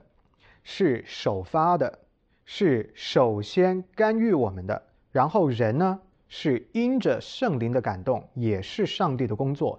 ，是首发的，是首先干预我们的。然后人呢，是因着圣灵的感动，也是上帝的工作